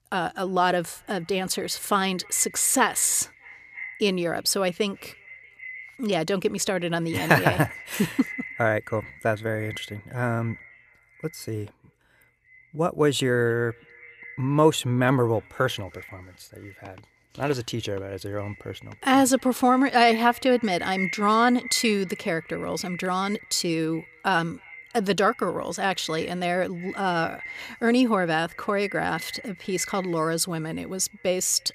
uh, a lot of, of dancers. Find success in Europe, so I think, yeah. Don't get me started on the NBA. All right, cool. That's very interesting. Um, let's see. What was your most memorable personal performance that you've had, not as a teacher, but as your own personal? Performance. As a performer, I have to admit, I'm drawn to the character roles. I'm drawn to. Um, the darker roles, actually. And there, uh, Ernie Horvath choreographed a piece called Laura's Women. It was based,